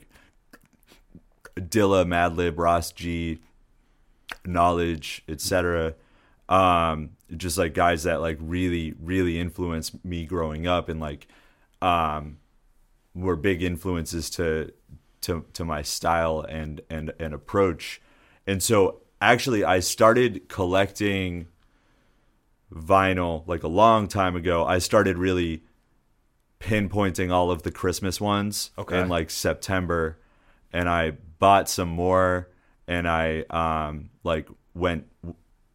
dilla madlib ross g knowledge etc um, just like guys that like really really influenced me growing up and like um, were big influences to to to my style and and and approach and so actually i started collecting vinyl like a long time ago i started really pinpointing all of the christmas ones okay. in like september and i bought some more and i um, like went